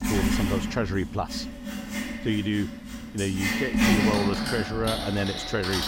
told it sometimes treasury plus. So you do, you know, you get to your role as treasurer, and then it's treasury